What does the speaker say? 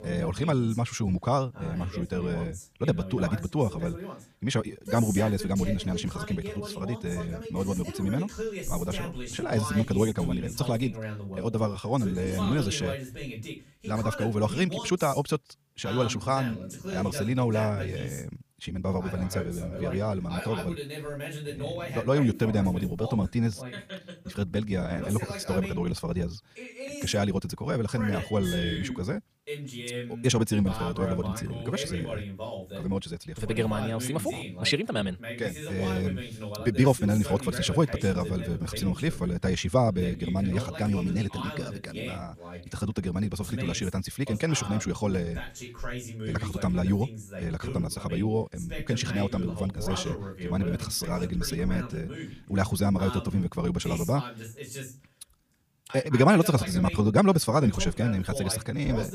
הולכים על משהו שהוא מוכר, משהו שהוא יותר, לא יודע, בטוח, להגיד בטוח, אבל עם מישהו, גם רוביאליס וגם מולינה, שני אנשים חזקים בהתאחדות הספרדית, מאוד מאוד מרוצים ממנו, מהעבודה שלו. השאלה איזה סגנון כדורגל כמובן נראה, וצריך להגיד עוד דבר אחרון על המינוי הזה, שלמה דווקא הוא ולא אחרים, כי פשוט האופציות... שהיו על השולחן, היה מרסלינו אולי, שאימן בעבר בוולנסיה ובמביאה ריאל, מאמן טוב, אבל לא, לא היו יותר מדי מועמדים. רוברטו מרטינז, נבחרת בלגיה, אין, אין לו כל כך היסטוריה בכדורגל הספרדי, אז קשה היה לראות את זה קורה, ולכן הלכו על מישהו כזה. יש הרבה צעירים בנבחרת, הוא אוהב לעבוד עם צעירים. אני מקווה שזה... מקווה מאוד שזה יצליח. ובגרמניה עושים הפוך, משאירים את המאמן. כן, בירוף מנהל הנבחרות כבר לפני שבוע התפטר, ומחפשים לו מחליף, אבל הייתה ישיבה בגרמניה יחד גם עם המנהלת הליגה וגם עם ההתאחדות הגרמנית, בסוף החליטו להשאיר את אנצי פליק, הם כן משוכנעים שהוא יכול לקחת אותם ליורו, לקחת אותם להצלחה ביורו, הם, הוא כן שכנע אותם במובן הזה שגרמניה באמת חסרה רגל מסיימת, אולי אחוזי המרה יותר טובים וכבר היו בשלב הבא. בגרמניה לא צריך לעשות איזה מהפכות, גם לא בספרד, אני חושב, כן? מבחינת סגל שחקנים,